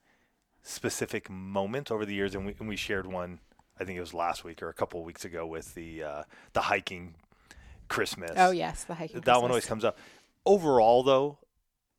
specific moments over the years, and we, and we shared one. I think it was last week or a couple of weeks ago with the uh, the hiking Christmas. Oh yes, the hiking. That Christmas. That one always comes up. Overall, though,